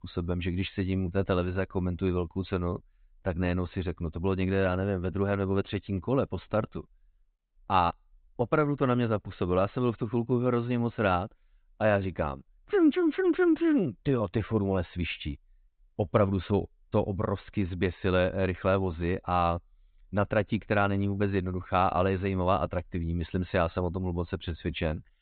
že když sedím u té televize a komentuji velkou cenu, tak nejenom si řeknu, to bylo někde, já nevím, ve druhém nebo ve třetím kole po startu. A opravdu to na mě zapůsobilo. Já jsem byl v tu chvilku hrozně moc rád a já říkám, tyjo, ty formule sviští. Opravdu jsou to obrovsky zběsile rychlé vozy a na trati, která není vůbec jednoduchá, ale je zajímavá a atraktivní. Myslím si, já jsem o tom hluboce přesvědčen